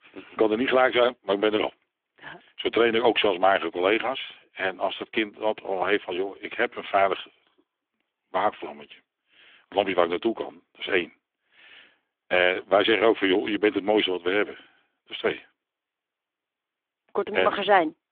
ik kan er niet gelijk zijn, maar ik ben er al. Ja. Zo train ik ook zelfs mijn eigen collega's. En als dat kind dat al heeft, van joh, ik heb een veilig waakvlammetje. Een lampje waar ik naartoe kan. Dat is één. En wij zeggen ook van joh, je bent het mooiste wat we hebben. Dat is twee. Kortom, je en... mag er zijn.